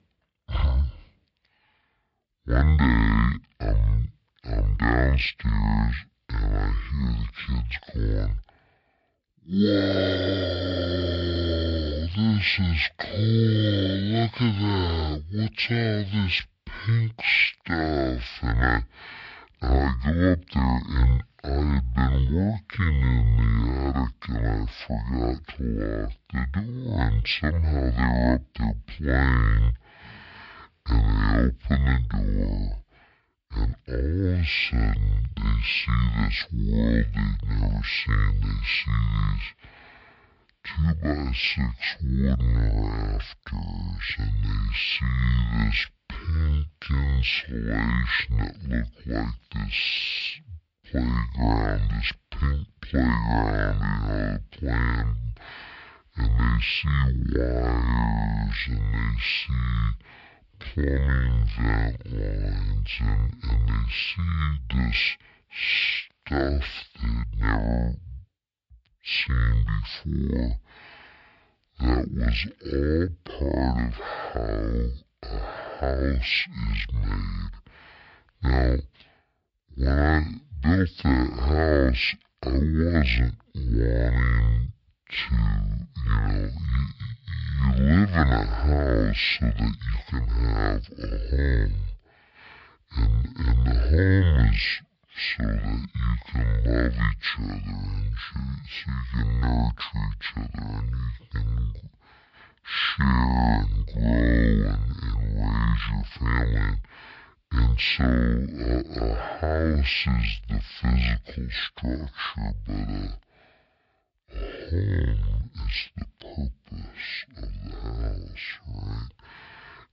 one day I'm, I'm downstairs, and I hear the kids going – Whoa, this is cool. Look at that. What's all this pink stuff? And I and I go up there and I had been working in the attic and I forgot to lock the door and somehow they were up there playing and they open the door and all of a sudden they see this world they'd never seen. They see these two by six wooden rafters and they see this pink insulation that looked like this playground this pink playground you know the plan and they see wires and they see plumbing vent lines and, and they see this stuff they had never seen before that was all part of how a house is made now when i built that house i wasn't wanting to you know you, you live in a house so that you can have a home and, and the home is so that you can love each other and so you can nurture each other and you can share and grow and, and raise your family. And, and so a, a house is the physical structure, but a, a home is the purpose of the house, right?